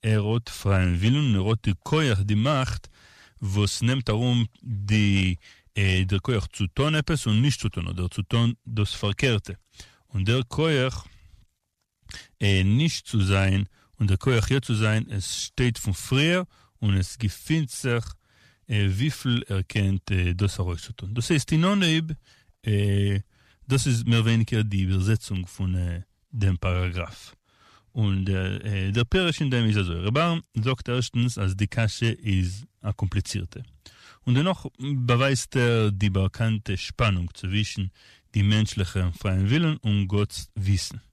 er rot freien Willen, rot die Körche die macht, was nimmt darum die äh, die Keuch zu tun etwas und nicht zu tun oder zu tun das verkehrte. Und der Keuch, äh, nicht zu sein, und der köcher hier zu sein, es steht von früher und es gefindet sich, äh, wie viel erkennt äh, das er euch zu tun. Das heißt, die äh, das ist mehr oder weniger die Übersetzung von äh, dem Paragraph Und äh, der Peres in dem ist also, Rebar sagt erstens, als die Kasse ist eine Und dennoch beweist er die bekannte Spannung zwischen דימנץ' לחרם פריאן וילון וגוטס